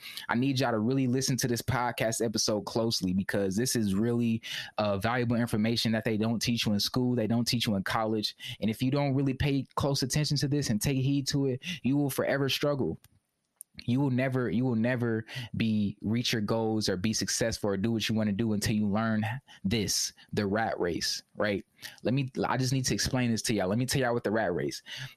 i need y'all to really listen to this podcast episode closely because this is really uh, valuable information that they don't teach you in school they don't teach you in college and if you don't really pay close attention to this and take heed to it you will forever struggle you will never you will never be reach your goals or be successful or do what you want to do until you learn this the rat race right let me i just need to explain this to y'all let me tell y'all what the rat race